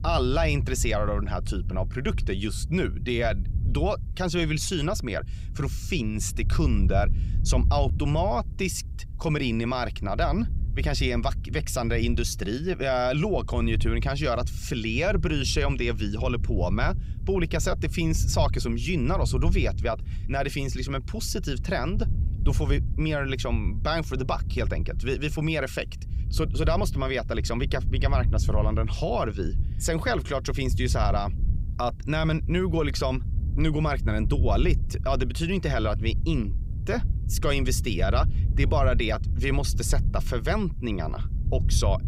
alla är intresserade av den här typen av produkter just nu. Det är, då kanske vi vill synas mer, för då finns det kunder som automatiskt kommer in i marknaden. Vi kanske är en växande industri. Lågkonjunkturen kanske gör att fler bryr sig om det vi håller på med på olika sätt. Det finns saker som gynnar oss och då vet vi att när det finns liksom en positiv trend då får vi mer liksom bang for the buck helt enkelt. Vi, vi får mer effekt. Så, så där måste man veta liksom vilka, vilka marknadsförhållanden har vi? Sen självklart så finns det ju så här att nej men nu, går liksom, nu går marknaden dåligt. Ja, det betyder inte heller att vi inte ska investera. Det är bara det att vi måste sätta förväntningarna också